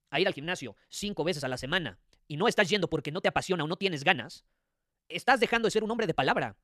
a ir al gimnasio cinco veces a la semana y no estás yendo porque no te apasiona o no tienes ganas, Estás dejando de ser un hombre de palabra.